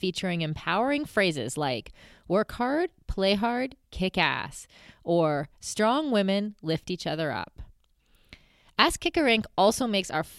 empowering phrases like work hard, play hard, kick ass, or strong women lift each other up. Ask Kickerink also makes our